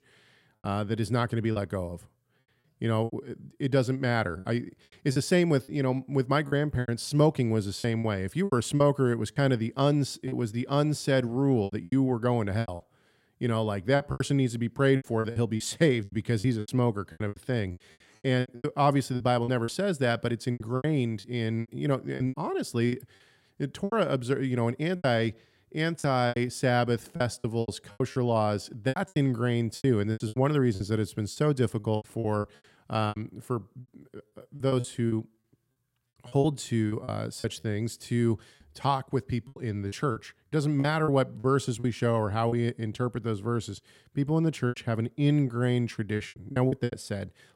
that is not going to be let go of you know it doesn't matter I it's the same with you know with my grandparents smoking was the same way if you were a smoker it was kind of the uns it was the unsaid rule that you were going to hell you know like that person needs to be prayed for that he'll be saved because he's a smoker kind of a thing and obviously, the Bible never says that, but it's ingrained in you know. And honestly, the Torah observe you know, an anti anti Sabbath festivals, kosher laws. That's ingrained too. And this is one of the reasons that it's been so difficult for um, for those who hold to uh, such things to. Talk with people in the church. It doesn't matter what verses we show or how we interpret those verses. People in the church have an ingrained tradition. Now, with that said,